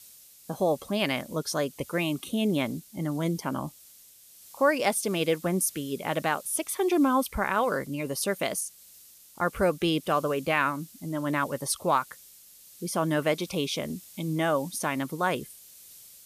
The whole planet looks like the Grand Canyon in a wind tunnel. Corey estimated wind speed at about 600 miles per hour near the surface. Our probe beeped all the way down and then went out with a squawk. We saw no vegetation and no sign of life.